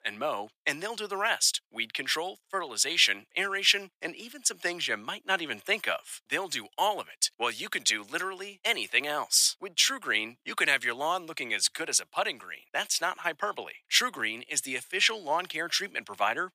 and mow, and they'll do the rest: weed control, fertilization, aeration, and even some things you might not even think of. They'll do all of it, while well, you can do literally anything else. With True Green, you can have your lawn looking as good as a putting green. That's not hyperbole. True green is the official lawn care treatment provider